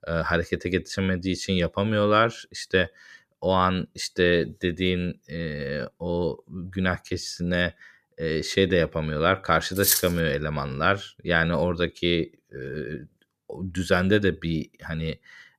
Harekete geçemediği için yapamıyorlar. İşte o an işte dediğin o günah keçisine şey de yapamıyorlar. Karşıda çıkamıyor elemanlar. Yani oradaki düzende de bir hani